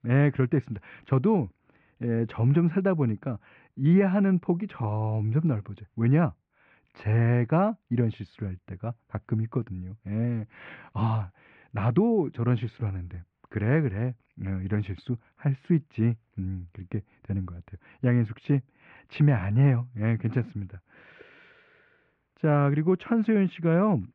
예 그럴 때 있습니다 저도 예, 점점 살다 보니까 이해하는 폭이 점점 넓어져요 왜냐 제가 이런 실수를 할 때가 가끔 있거든요 예아 나도 저런 실수를 하는데 그래그래 그래. 예, 이런 실수 할수 있지 음 그렇게 되는 것 같아요 양현숙 씨 치매 아니에요 예 괜찮습니다 자 그리고 천수연 씨가요.